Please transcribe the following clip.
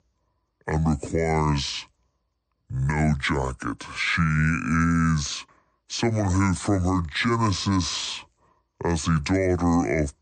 and requires no jacket. She is. Someone who from her genesis as the daughter of